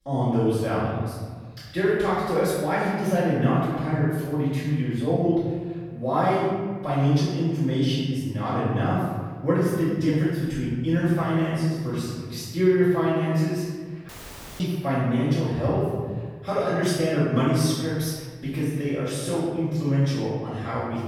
on those values. Derek talks to us why he decided not to retire at 42 years old, why financial information is not enough, what is the difference between inner finances versus exterior finances, how achieve financial health, how to understand our money scripts because they are so influential on how we